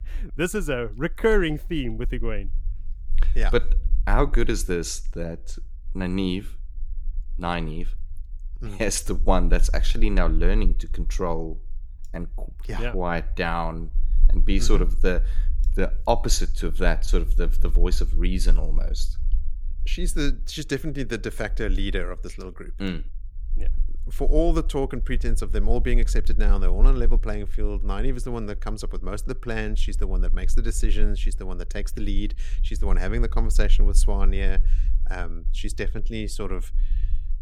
this is a recurring theme with Egwene. Yeah, but how good is this that Nineve Nineve? Mm-hmm. Yes, the one that's actually now learning to control and yeah. quiet down and be mm-hmm. sort of the the opposite of that, sort of the the voice of reason almost. She's the she's definitely the de facto leader of this little group. Mm. Yeah. For all the talk and pretense of them all being accepted now, they're all on a level playing field. Nineveh is the one that comes up with most of the plans. She's the one that makes the decisions, she's the one that takes the lead. She's the one having the conversation with Swania. Um, she's definitely sort of